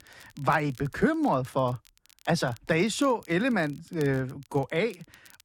Var I bekymret for, altså, da I så Ellemann øh, gå af,